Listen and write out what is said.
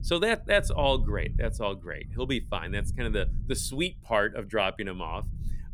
so that that's all great that's all great he'll be fine that's kind of the the sweet part of dropping him off